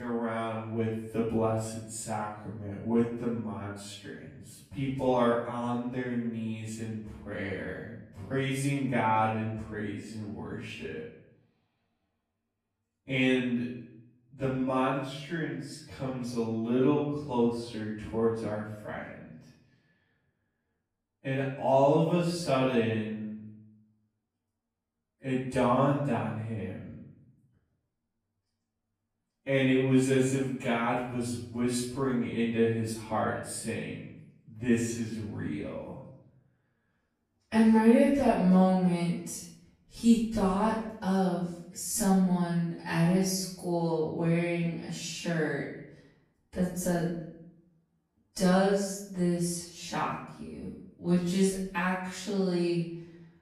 around with the Blessed Sacrament, with the monstrance, people are on their knees in prayer, praising God and praise and worship. And the monstrance comes a little closer towards our friend. And all of a sudden, it dawned on him. And it was as if God was whispering into his heart, saying, This is real. And right at that moment, he thought of someone at his school wearing a shirt that said, Does this shock you? Which is actually.